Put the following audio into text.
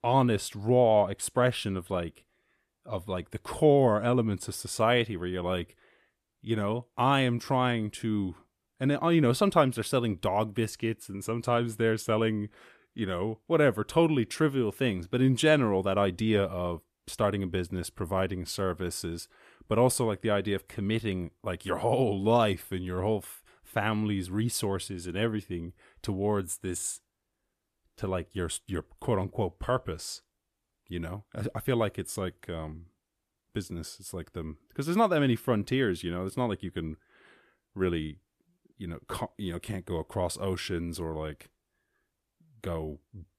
honest, raw expression of like of like the core elements of society where you're like you know i am trying to and it, you know sometimes they're selling dog biscuits and sometimes they're selling you know whatever totally trivial things but in general that idea of starting a business providing services but also like the idea of committing like your whole life and your whole f- family's resources and everything towards this to like your your quote-unquote purpose you know, I, I feel like it's like um, business. It's like them because there's not that many frontiers. You know, it's not like you can really, you know, co- you know, can't go across oceans or like go,